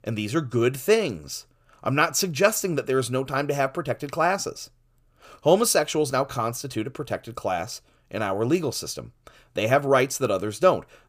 And these are good things. I'm not suggesting that there is no time to have protected classes. Homosexuals now constitute a protected class in our legal system. They have rights that others don't.